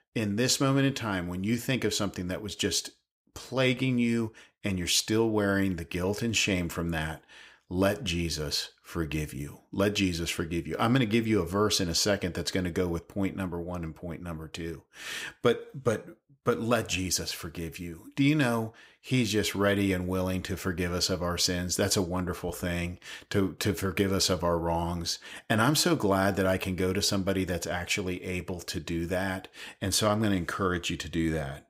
in this moment in time, when you think of something that was just plaguing you and you're still wearing the guilt and shame from that, let Jesus forgive you. Let Jesus forgive you. I'm going to give you a verse in a second that's going to go with point number one and point number two. But, but, but let Jesus forgive you. Do you know he's just ready and willing to forgive us of our sins? That's a wonderful thing to, to forgive us of our wrongs. And I'm so glad that I can go to somebody that's actually able to do that. And so I'm going to encourage you to do that.